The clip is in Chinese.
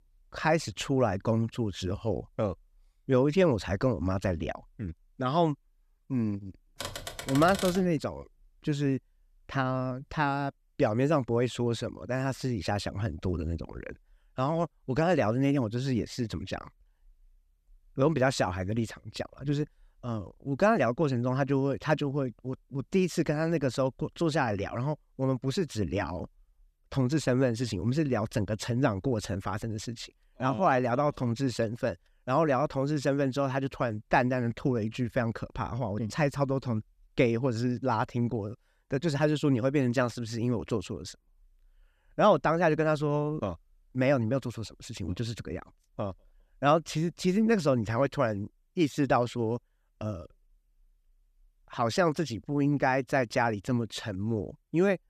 开始出来工作之后，嗯，有一天我才跟我妈在聊，嗯，然后。嗯，我妈都是那种，就是她她表面上不会说什么，但是她私底下想很多的那种人。然后我刚才聊的那天，我就是也是怎么讲，我用比较小孩的立场讲了，就是呃，我刚才聊过程中，她就会她就会我我第一次跟她那个时候过坐下来聊，然后我们不是只聊同志身份的事情，我们是聊整个成长过程发生的事情，然后后来聊到同志身份。嗯然后聊到同事身份之后，他就突然淡淡的吐了一句非常可怕的话。我猜超多同 gay 或者是拉听过的，嗯、的就是他就说你会变成这样，是不是因为我做错了什么？然后我当下就跟他说：“哦，哦没有，你没有做错什么事情，我就是这个样。哦”啊，然后其实其实那个时候你才会突然意识到说，呃，好像自己不应该在家里这么沉默，因为